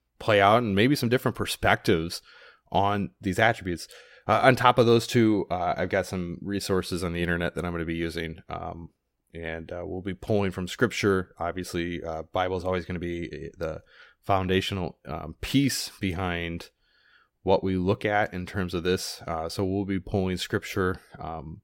play out, and maybe some different perspectives on these attributes. Uh, on top of those two, uh, I've got some resources on the internet that I'm going to be using, um, and uh, we'll be pulling from Scripture. Obviously, uh, Bible is always going to be the foundational um, piece behind what we look at in terms of this uh, so we'll be pulling scripture um,